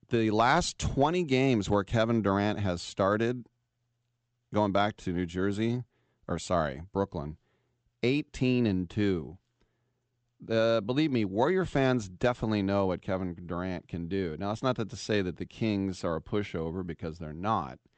the last twenty games where Kevin Durant has started, going back to New Jersey, or sorry, Brooklyn, eighteen and two. Uh, believe me, Warrior fans definitely know what Kevin Durant can do. Now, it's not that to say that the Kings are a pushover because they're not.